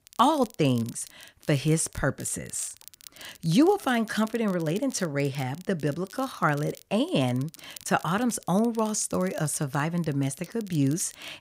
all things for his purposes. You will find comfort in relating to Rahab, the biblical harlot, and to Autumn's own raw story of surviving domestic abuse